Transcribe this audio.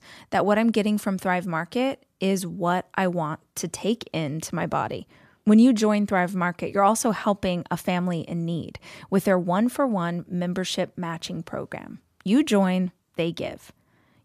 that what I'm getting from Thrive Market is what I want to take into my body. When you join Thrive Market, you're also helping a family in need with their one-for-one membership matching program. You join, they give.